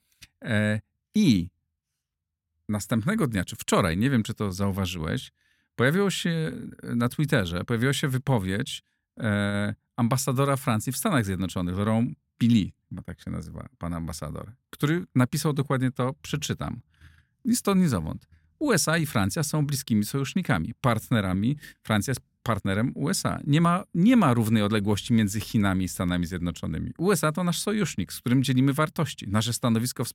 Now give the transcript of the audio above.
E, I następnego dnia, czy wczoraj, nie wiem, czy to zauważyłeś, pojawiło się na Twitterze, pojawiła się wypowiedź e, ambasadora Francji w Stanach Zjednoczonych, którą Pili, bo tak się nazywa pan ambasador, który napisał dokładnie to, przeczytam. I stąd, i USA i Francja są bliskimi sojusznikami, partnerami, Francja jest partnerem USA. Nie ma, nie ma równej odległości między Chinami i Stanami Zjednoczonymi. USA to nasz sojusznik, z którym dzielimy wartości. Nasze stanowisko w